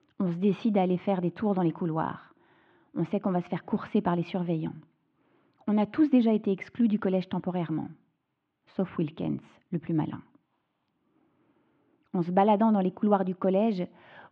On se décide à aller faire des tours dans les couloirs. On sait qu'on va se faire courser par les surveillants. On a tous déjà été exclus du collège temporairement, sauf Wilkins, le plus malin. En se baladant dans les couloirs du collège,